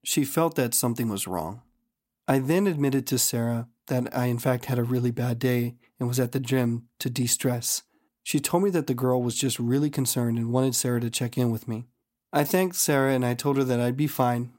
She felt that something was wrong. I then admitted to Sarah that I, in fact, had a really bad day and was at the gym to de stress. She told me that the girl was just really concerned and wanted Sarah to check in with me. I thanked Sarah and I told her that I'd be fine